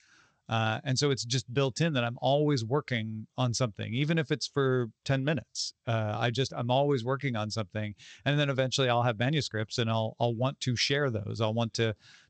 Uh, and so it's just built in that I'm always working on something, even if it's for ten minutes. Uh, I just I'm always working on something, and then eventually I'll have manuscripts, and i'll I'll want to share those. I'll want to